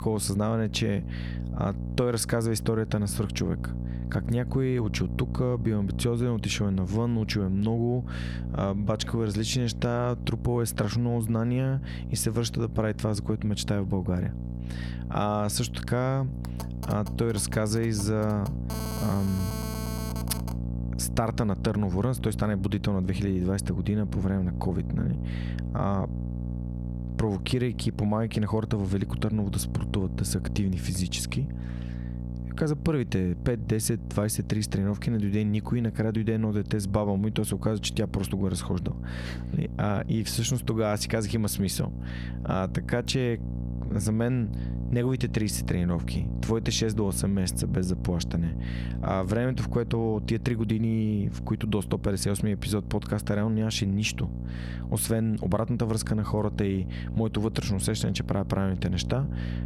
съзнаване, че а, той разказва историята на свърхчовек как някой е учил тук, бил амбициозен, отишъл е навън, учил е много, бачкал е различни неща, трупал е страшно много знания и се връща да прави това, за което мечтае в България. А също така а, той разказа и за ам, старта на Търново Рънс, той стане будител на 2020 година по време на COVID, нали? а, провокирайки и помагайки на хората в Велико Търново да спортуват, да са активни физически. Каза, първите 5, 10, 20, 30 тренировки не дойде никой, накрая дойде едно дете с баба му и то се оказа, че тя просто го е разхождал. И всъщност тогава аз си казах, има смисъл. Така че за мен неговите 30 тренировки, твоите 6 до 8 месеца без заплащане, времето в което тия 3 години, в които до 158 епизод подкаста, реално нямаше нищо. Освен обратната връзка на хората и моето вътрешно усещане, че правя правилните неща,